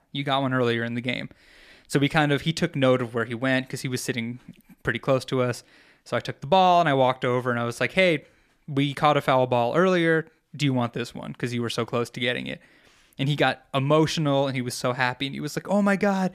You got one earlier in the game. So we kind of he took note of where he went, because he was sitting pretty close to us. So I took the ball and I walked over and I was like, Hey, we caught a foul ball earlier. Do you want this one? Because you were so close to getting it and he got emotional and he was so happy and he was like oh my god